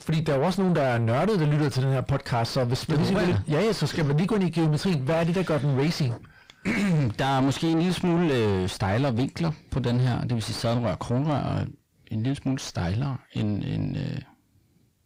fordi der er jo også nogen, der er nørdede, der lytter til den her podcast, så hvis man jeg lige håber, siger, lidt, ja, ja, så skal man lige gå ind i geometrien. Hvad er det, der gør den racing? Der er måske en lille smule øh, stejlere vinkler på den her, det vil sige sadelrør og kronrør, en lille smule stejlere, end, end,